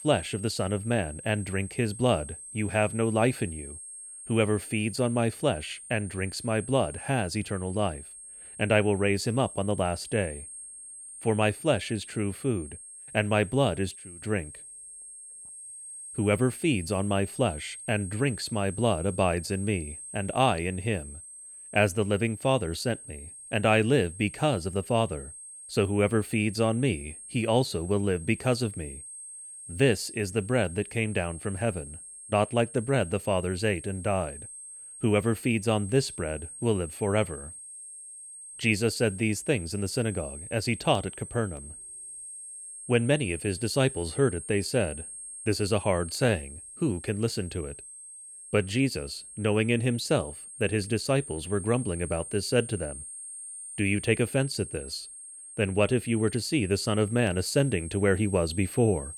of the Son of Man and drink his blood, you have no life in you. Whoever feeds on my flesh and drinks my blood has eternal life, and I will raise him up on the last day. For my flesh is true food, and my blood is true drink. Whoever feeds on my flesh and drinks my blood abides in me, and I in him. As the living Father sent me, and I live because of the Father, so whoever feeds on me, he also will live because of me. This is the bread that came down from heaven. Not like the bread the fathers ate and died. Whoever feeds on this bread will live forever. Jesus said these things in the synagogue as he taught at Capernaum. When many of his disciples heard it they said, This is a hard saying. Who can listen to it? But Jesus, knowing in himself that his disciples were grumbling about this, said to them, Do you take offense at this? Then what if you were to see the Son of Man ascending to where he was before?